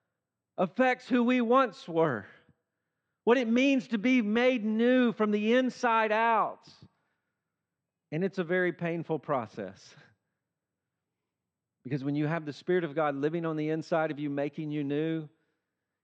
affects who we once were. What it means to be made new from the inside out. And it's a very painful process. Because when you have the Spirit of God living on the inside of you, making you new,